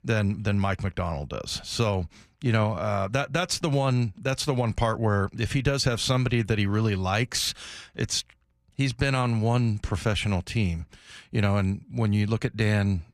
than than Mike McDonald does. So, you know, uh that that's the one that's the one part where if he does have somebody that he really likes, it's he's been on one professional team. You know, and when you look at Dan